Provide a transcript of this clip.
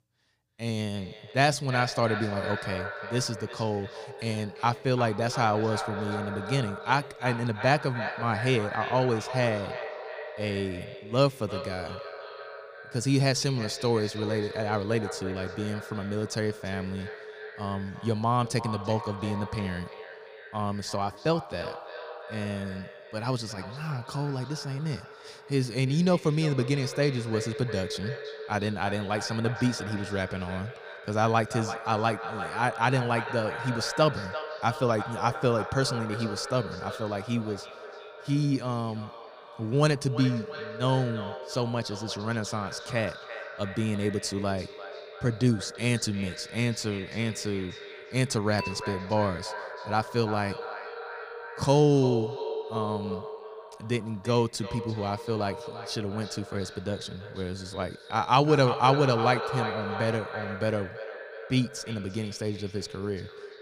and that's when I started being like okay this is the cold and I feel like that's how it was for me in the beginning I and in the back of my head I always had a love for the guy Cause he had similar stories related I related to like being from a military family, um, your mom taking the bulk of being the parent. Um, so I felt that. And but I was just like, nah, Cole, like this ain't it. His and you know, for me in the beginning stages was his production. I didn't I didn't like some of the beats that he was rapping on. Cause I liked his I liked I, I didn't like the he was stubborn. I feel like I feel like personally that he was stubborn. I felt like he was he um wanted to be known so much as this Renaissance cat of being able to like produce and to mix and to and to and to rap and spit bars that I feel like Cole um didn't go to people who I feel like he should have went to for his production. Whereas it it's like I would have I would have liked him on better, on better beats in the beginning stages of his career.